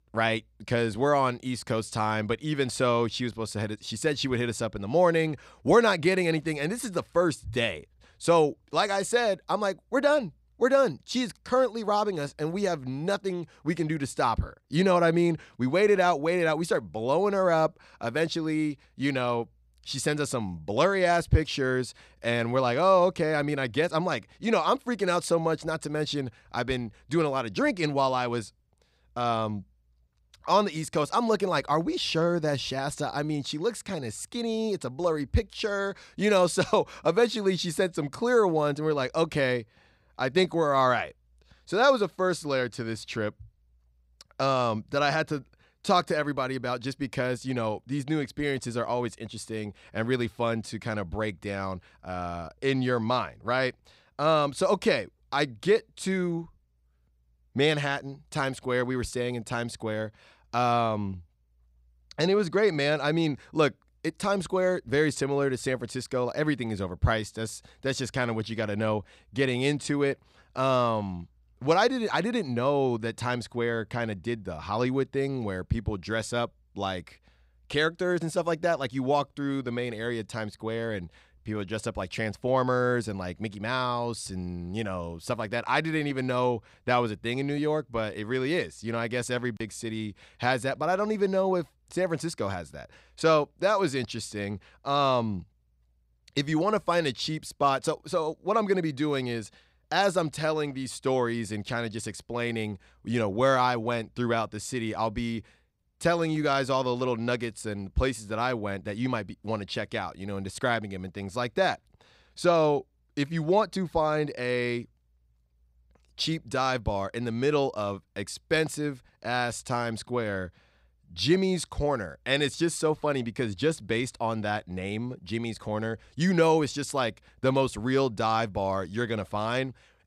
right? Because we're on East Coast time. But even so, she was supposed to hit. She said she would hit us up in the morning. We're not getting anything, and this is the first day. So, like I said, I'm like, we're done. We're done. She is currently robbing us, and we have nothing we can do to stop her. You know what I mean? We waited out, waited out. We start blowing her up. Eventually, you know. She sends us some blurry ass pictures, and we're like, oh, okay. I mean, I guess I'm like, you know, I'm freaking out so much, not to mention I've been doing a lot of drinking while I was um, on the East Coast. I'm looking like, are we sure that Shasta, I mean, she looks kind of skinny. It's a blurry picture, you know? So eventually she sent some clearer ones, and we're like, okay, I think we're all right. So that was the first layer to this trip um, that I had to. Talk to everybody about just because you know these new experiences are always interesting and really fun to kind of break down uh, in your mind, right? Um, so, okay, I get to Manhattan, Times Square. We were staying in Times Square, um, and it was great, man. I mean, look, it, Times Square, very similar to San Francisco, everything is overpriced. That's that's just kind of what you got to know getting into it. Um, what I did I didn't know that Times Square kinda did the Hollywood thing where people dress up like characters and stuff like that. Like you walk through the main area of Times Square and people dress up like Transformers and like Mickey Mouse and, you know, stuff like that. I didn't even know that was a thing in New York, but it really is. You know, I guess every big city has that. But I don't even know if San Francisco has that. So that was interesting. Um, if you want to find a cheap spot. So so what I'm gonna be doing is as i'm telling these stories and kind of just explaining you know where i went throughout the city i'll be telling you guys all the little nuggets and places that i went that you might be, want to check out you know and describing them and things like that so if you want to find a cheap dive bar in the middle of expensive ass times square Jimmy's Corner. And it's just so funny because just based on that name, Jimmy's Corner, you know it's just like the most real dive bar you're gonna find.